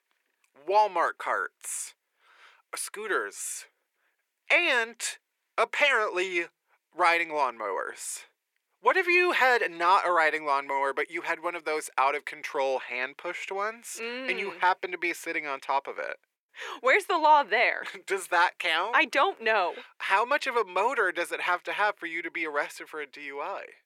walmart carts scooters and apparently riding lawnmowers what if you had not a riding lawnmower but you had one of those out of control hand-pushed ones mm. and you happen to be sitting on top of it Where's the law there? Does that count? I don't know. How much of a motor does it have to have for you to be arrested for a DUI?